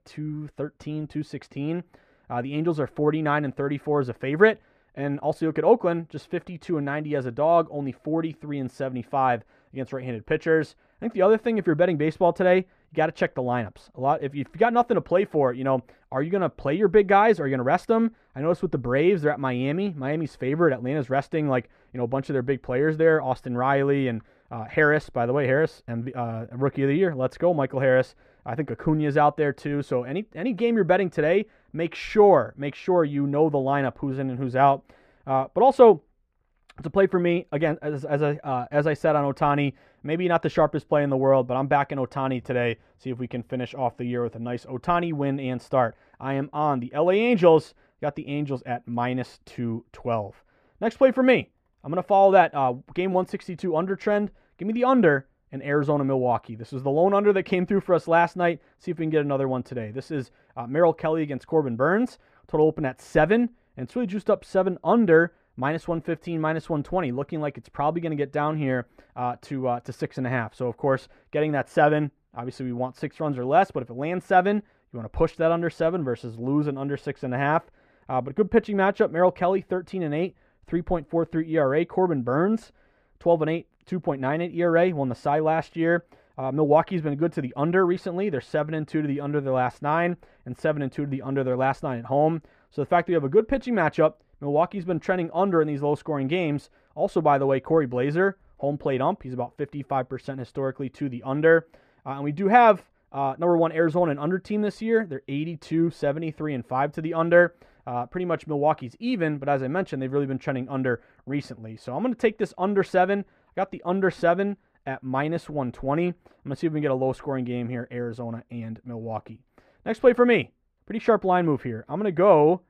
two thirteen, two sixteen. Uh, the Angels are forty nine and thirty four as a favorite, and also you look at Oakland, just fifty two and ninety as a dog, only forty three and seventy five against right handed pitchers. I think the other thing, if you're betting baseball today. Got to check the lineups a lot. If you've got nothing to play for, you know, are you gonna play your big guys are you gonna rest them? I noticed with the Braves, they're at Miami. Miami's favorite. Atlanta's resting, like you know, a bunch of their big players there. Austin Riley and uh, Harris, by the way, Harris and uh, Rookie of the Year. Let's go, Michael Harris. I think Acuna's out there too. So any any game you're betting today, make sure make sure you know the lineup, who's in and who's out. Uh, but also. It's a play for me again, as, as I uh, as I said on Otani, maybe not the sharpest play in the world, but I'm back in Otani today. See if we can finish off the year with a nice Otani win and start. I am on the LA Angels. Got the Angels at minus two twelve. Next play for me. I'm gonna follow that uh, game one sixty two under trend. Give me the under in Arizona Milwaukee. This is the lone under that came through for us last night. See if we can get another one today. This is uh, Merrill Kelly against Corbin Burns. Total open at seven and sweet really juiced up seven under. Minus 115, minus 120, looking like it's probably going to get down here uh, to uh, to six and a half. So of course, getting that seven. Obviously, we want six runs or less. But if it lands seven, you want to push that under seven versus lose an under six and a half. Uh, but a good pitching matchup. Merrill Kelly, 13 and eight, 3.43 ERA. Corbin Burns, 12 and eight, 2.98 ERA. Won the side last year. Uh, Milwaukee's been good to the under recently. They're seven and two to the under their last nine, and seven and two to the under their last nine at home. So, the fact that we have a good pitching matchup, Milwaukee's been trending under in these low scoring games. Also, by the way, Corey Blazer, home plate ump. He's about 55% historically to the under. Uh, and we do have uh, number one Arizona and under team this year. They're 82, 73, and 5 to the under. Uh, pretty much Milwaukee's even, but as I mentioned, they've really been trending under recently. So, I'm going to take this under seven. I got the under seven at minus 120. I'm going to see if we can get a low scoring game here, Arizona and Milwaukee. Next play for me. Pretty sharp line move here. I'm going to go